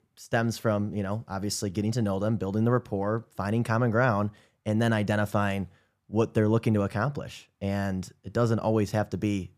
stems from, you know, obviously getting to know them, building the rapport, finding common ground, and then identifying what they're looking to accomplish. And it doesn't always have to be